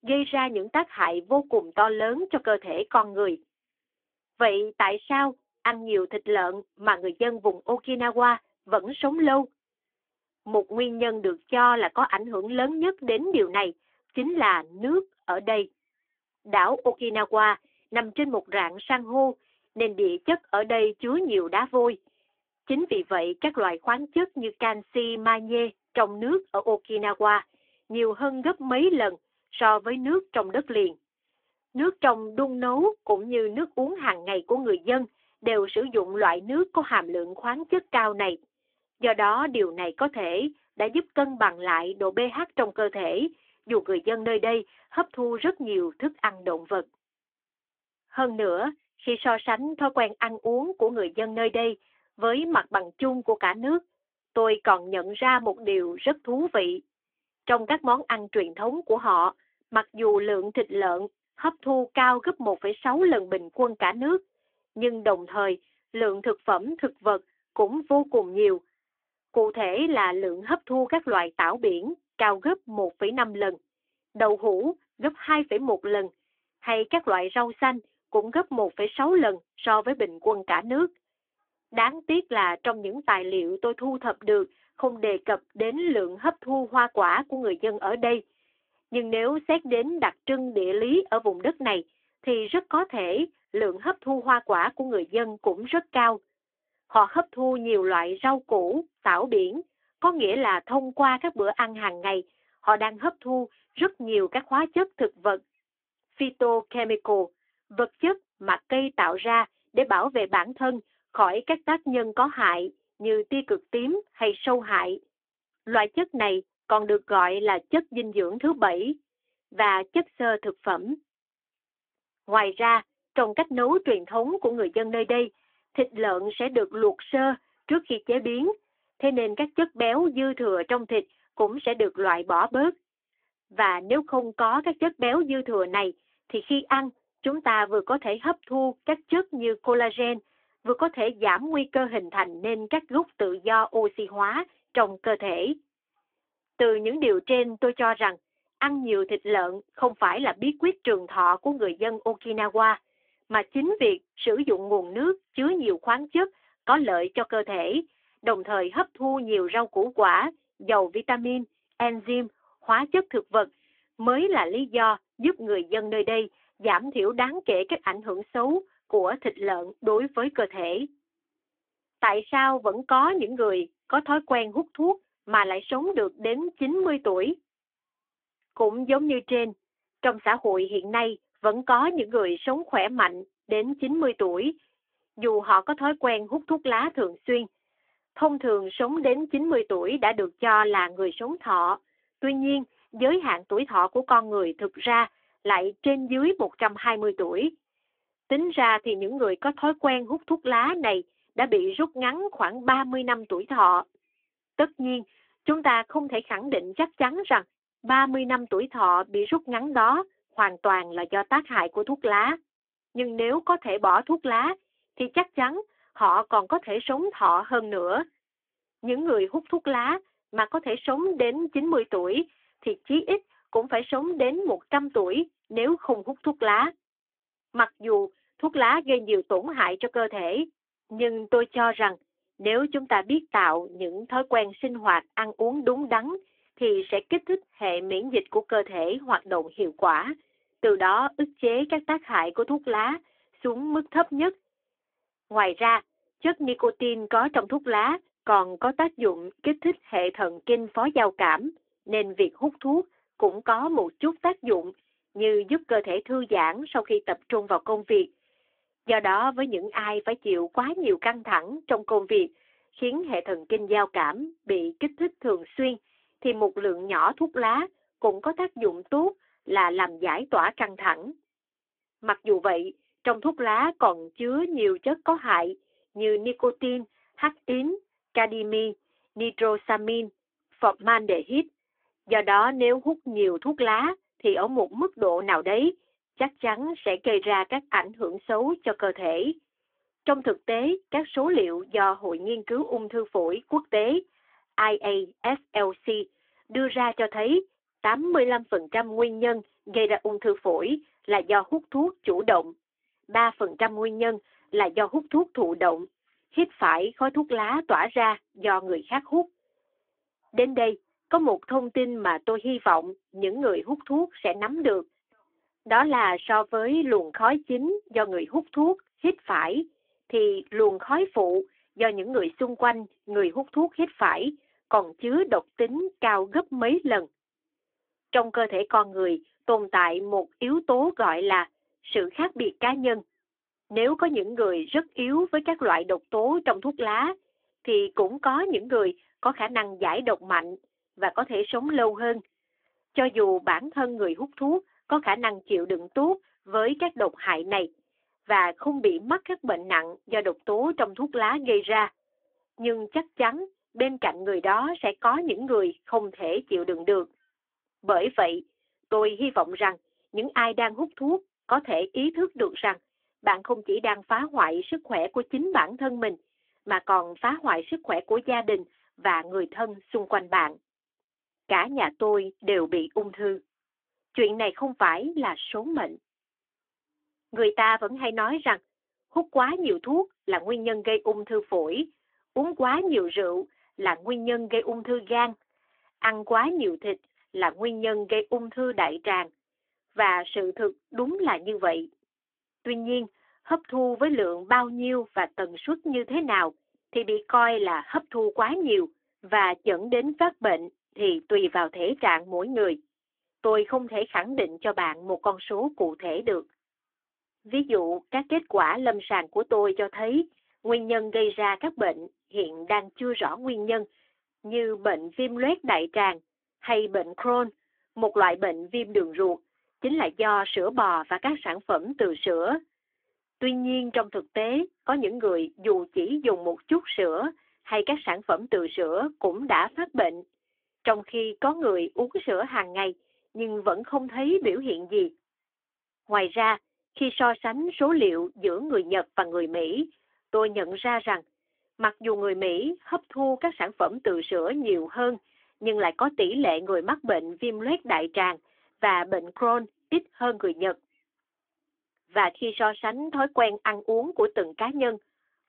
gây ra những tác hại vô cùng to lớn cho cơ thể con người. Vậy tại sao ăn nhiều thịt lợn mà người dân vùng Okinawa vẫn sống lâu? Một nguyên nhân được cho là có ảnh hưởng lớn nhất đến điều này chính là nước ở đây. Đảo Okinawa nằm trên một rạn san hô nên địa chất ở đây chứa nhiều đá vôi. Chính vì vậy các loại khoáng chất như canxi magie trong nước ở Okinawa nhiều hơn gấp mấy lần so với nước trong đất liền. Nước trong đun nấu cũng như nước uống hàng ngày của người dân đều sử dụng loại nước có hàm lượng khoáng chất cao này. Do đó, điều này có thể đã giúp cân bằng lại độ pH trong cơ thể, dù người dân nơi đây hấp thu rất nhiều thức ăn động vật. Hơn nữa, khi so sánh thói quen ăn uống của người dân nơi đây với mặt bằng chung của cả nước, tôi còn nhận ra một điều rất thú vị. Trong các món ăn truyền thống của họ, mặc dù lượng thịt lợn hấp thu cao gấp 1,6 lần bình quân cả nước, nhưng đồng thời lượng thực phẩm thực vật cũng vô cùng nhiều – cụ thể là lượng hấp thu các loại tảo biển cao gấp 1,5 lần, đậu hũ gấp 2,1 lần hay các loại rau xanh cũng gấp 1,6 lần so với bình quân cả nước. Đáng tiếc là trong những tài liệu tôi thu thập được không đề cập đến lượng hấp thu hoa quả của người dân ở đây. Nhưng nếu xét đến đặc trưng địa lý ở vùng đất này thì rất có thể lượng hấp thu hoa quả của người dân cũng rất cao. Họ hấp thu nhiều loại rau củ tảo biển, có nghĩa là thông qua các bữa ăn hàng ngày, họ đang hấp thu rất nhiều các hóa chất thực vật, phytochemical, vật chất mà cây tạo ra để bảo vệ bản thân khỏi các tác nhân có hại như tia cực tím hay sâu hại. Loại chất này còn được gọi là chất dinh dưỡng thứ bảy và chất sơ thực phẩm. Ngoài ra, trong cách nấu truyền thống của người dân nơi đây, thịt lợn sẽ được luộc sơ trước khi chế biến thế nên các chất béo dư thừa trong thịt cũng sẽ được loại bỏ bớt. Và nếu không có các chất béo dư thừa này thì khi ăn, chúng ta vừa có thể hấp thu các chất như collagen, vừa có thể giảm nguy cơ hình thành nên các gốc tự do oxy hóa trong cơ thể. Từ những điều trên tôi cho rằng ăn nhiều thịt lợn không phải là bí quyết trường thọ của người dân Okinawa, mà chính việc sử dụng nguồn nước chứa nhiều khoáng chất có lợi cho cơ thể đồng thời hấp thu nhiều rau củ quả, dầu vitamin, enzyme, hóa chất thực vật mới là lý do giúp người dân nơi đây giảm thiểu đáng kể các ảnh hưởng xấu của thịt lợn đối với cơ thể. Tại sao vẫn có những người có thói quen hút thuốc mà lại sống được đến 90 tuổi? Cũng giống như trên, trong xã hội hiện nay vẫn có những người sống khỏe mạnh đến 90 tuổi, dù họ có thói quen hút thuốc lá thường xuyên. Thông thường sống đến 90 tuổi đã được cho là người sống thọ, tuy nhiên, giới hạn tuổi thọ của con người thực ra lại trên dưới 120 tuổi. Tính ra thì những người có thói quen hút thuốc lá này đã bị rút ngắn khoảng 30 năm tuổi thọ. Tất nhiên, chúng ta không thể khẳng định chắc chắn rằng 30 năm tuổi thọ bị rút ngắn đó hoàn toàn là do tác hại của thuốc lá. Nhưng nếu có thể bỏ thuốc lá thì chắc chắn họ còn có thể sống thọ hơn nữa. Những người hút thuốc lá mà có thể sống đến 90 tuổi thì chí ít cũng phải sống đến 100 tuổi nếu không hút thuốc lá. Mặc dù thuốc lá gây nhiều tổn hại cho cơ thể, nhưng tôi cho rằng nếu chúng ta biết tạo những thói quen sinh hoạt ăn uống đúng đắn thì sẽ kích thích hệ miễn dịch của cơ thể hoạt động hiệu quả, từ đó ức chế các tác hại của thuốc lá xuống mức thấp nhất ngoài ra chất nicotine có trong thuốc lá còn có tác dụng kích thích hệ thần kinh phó giao cảm nên việc hút thuốc cũng có một chút tác dụng như giúp cơ thể thư giãn sau khi tập trung vào công việc do đó với những ai phải chịu quá nhiều căng thẳng trong công việc khiến hệ thần kinh giao cảm bị kích thích thường xuyên thì một lượng nhỏ thuốc lá cũng có tác dụng tốt là làm giải tỏa căng thẳng mặc dù vậy trong thuốc lá còn chứa nhiều chất có hại như nicotine, hắc ín, cadimi, nitrosamin, formaldehyde. Do đó nếu hút nhiều thuốc lá thì ở một mức độ nào đấy chắc chắn sẽ gây ra các ảnh hưởng xấu cho cơ thể. Trong thực tế, các số liệu do hội nghiên cứu ung thư phổi quốc tế IASLC đưa ra cho thấy 85% nguyên nhân gây ra ung thư phổi là do hút thuốc chủ động. 3% nguyên nhân là do hút thuốc thụ động, hít phải khói thuốc lá tỏa ra do người khác hút. Đến đây, có một thông tin mà tôi hy vọng những người hút thuốc sẽ nắm được. Đó là so với luồng khói chính do người hút thuốc hít phải thì luồng khói phụ do những người xung quanh người hút thuốc hít phải còn chứa độc tính cao gấp mấy lần. Trong cơ thể con người tồn tại một yếu tố gọi là sự khác biệt cá nhân nếu có những người rất yếu với các loại độc tố trong thuốc lá thì cũng có những người có khả năng giải độc mạnh và có thể sống lâu hơn cho dù bản thân người hút thuốc có khả năng chịu đựng tốt với các độc hại này và không bị mắc các bệnh nặng do độc tố trong thuốc lá gây ra nhưng chắc chắn bên cạnh người đó sẽ có những người không thể chịu đựng được bởi vậy tôi hy vọng rằng những ai đang hút thuốc có thể ý thức được rằng bạn không chỉ đang phá hoại sức khỏe của chính bản thân mình mà còn phá hoại sức khỏe của gia đình và người thân xung quanh bạn. Cả nhà tôi đều bị ung thư. Chuyện này không phải là số mệnh. Người ta vẫn hay nói rằng hút quá nhiều thuốc là nguyên nhân gây ung thư phổi, uống quá nhiều rượu là nguyên nhân gây ung thư gan, ăn quá nhiều thịt là nguyên nhân gây ung thư đại tràng và sự thực đúng là như vậy. Tuy nhiên, hấp thu với lượng bao nhiêu và tần suất như thế nào thì bị coi là hấp thu quá nhiều và dẫn đến phát bệnh thì tùy vào thể trạng mỗi người. Tôi không thể khẳng định cho bạn một con số cụ thể được. Ví dụ, các kết quả lâm sàng của tôi cho thấy nguyên nhân gây ra các bệnh hiện đang chưa rõ nguyên nhân như bệnh viêm loét đại tràng hay bệnh Crohn, một loại bệnh viêm đường ruột chính là do sữa bò và các sản phẩm từ sữa. Tuy nhiên trong thực tế có những người dù chỉ dùng một chút sữa hay các sản phẩm từ sữa cũng đã phát bệnh, trong khi có người uống sữa hàng ngày nhưng vẫn không thấy biểu hiện gì. Ngoài ra, khi so sánh số liệu giữa người Nhật và người Mỹ, tôi nhận ra rằng mặc dù người Mỹ hấp thu các sản phẩm từ sữa nhiều hơn nhưng lại có tỷ lệ người mắc bệnh viêm loét đại tràng và bệnh Crohn ít hơn người Nhật. Và khi so sánh thói quen ăn uống của từng cá nhân,